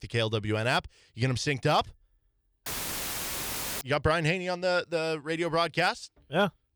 the KLWN app, you get them synced up, you got Brian Haney on the the radio broadcast. Yeah,